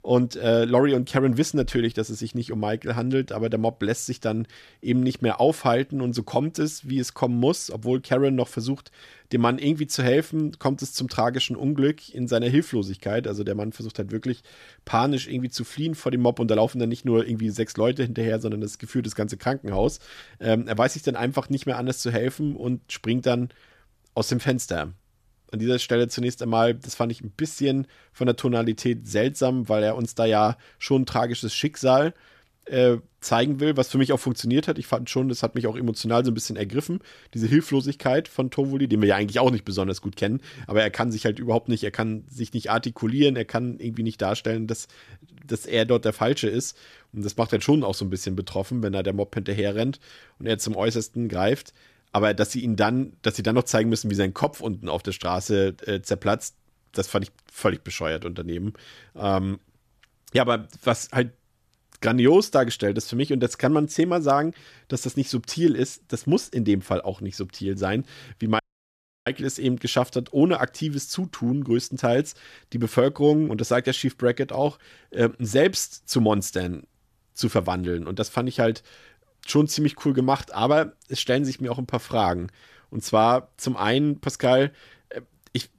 Und äh, Laurie und Karen wissen natürlich, dass es sich nicht um Michael handelt, aber der Mob lässt sich dann eben nicht mehr aufhalten und so kommt es, wie es kommen muss. Obwohl Karen noch versucht, dem Mann irgendwie zu helfen, kommt es zum tragischen Unglück in seiner Hilflosigkeit. Also der Mann versucht halt wirklich panisch irgendwie zu fliehen vor dem Mob und da laufen dann nicht nur irgendwie sechs Leute hinterher, sondern das geführt das ganze Krankenhaus. Ähm, er weiß sich dann einfach nicht mehr anders zu helfen und springt dann aus dem Fenster. An dieser Stelle zunächst einmal, das fand ich ein bisschen von der Tonalität seltsam, weil er uns da ja schon ein tragisches Schicksal äh, zeigen will, was für mich auch funktioniert hat. Ich fand schon, das hat mich auch emotional so ein bisschen ergriffen. Diese Hilflosigkeit von Tovoli, den wir ja eigentlich auch nicht besonders gut kennen, aber er kann sich halt überhaupt nicht, er kann sich nicht artikulieren, er kann irgendwie nicht darstellen, dass, dass er dort der Falsche ist. Und das macht halt schon auch so ein bisschen betroffen, wenn er der Mob hinterher rennt und er zum Äußersten greift. Aber dass sie ihn dann, dass sie dann noch zeigen müssen, wie sein Kopf unten auf der Straße äh, zerplatzt, das fand ich völlig bescheuert unternehmen. Ähm, ja, aber was halt grandios dargestellt ist für mich, und jetzt kann man zehnmal sagen, dass das nicht subtil ist, das muss in dem Fall auch nicht subtil sein, wie Michael es eben geschafft hat, ohne aktives Zutun, größtenteils, die Bevölkerung, und das sagt ja Chief Brackett auch, äh, selbst zu Monstern zu verwandeln. Und das fand ich halt. Schon ziemlich cool gemacht, aber es stellen sich mir auch ein paar Fragen. Und zwar zum einen, Pascal, ich,